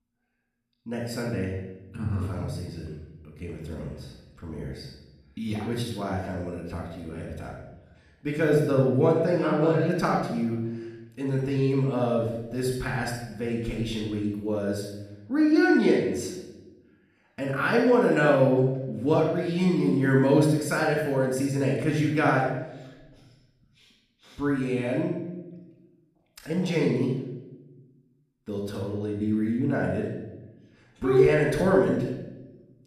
next Sunday, uh-huh. the final season of Game of Thrones premieres. Yeah. Which is why I kind of wanted to talk to you ahead of time. Because the one thing Hi, I buddy. wanted to talk to you in the theme of this past vacation week was reunions. And I want to know what reunion you're most excited for in season eight. Because you've got Brianne and Jamie. They'll totally be reunited, Brienne and Tormund.